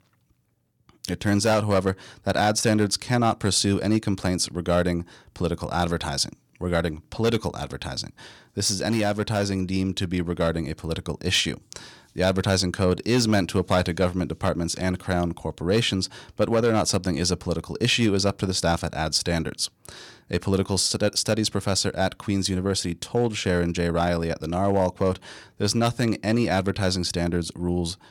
It turns out, however, that ad standards cannot pursue any complaints regarding political advertising. Regarding political advertising. This is any advertising deemed to be regarding a political issue. The advertising code is meant to apply to government departments and crown corporations, but whether or not something is a political issue is up to the staff at Ad Standards. A political st- studies professor at Queen's University told Sharon J. Riley at the Narwhal, quote, "There's nothing any advertising standards rules.